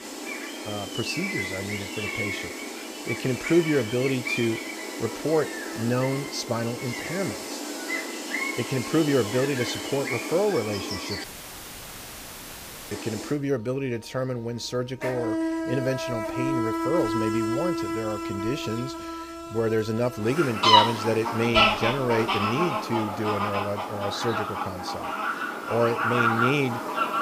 procedures are needed for the patient. It can improve your ability to report known spinal impairments it can improve your ability to support referral relationships it can improve your ability to determine when surgical or interventional pain referrals may be warranted there are conditions where there's enough ligament damage that it may generate the need to do a neurolog- or a surgical consult or it may need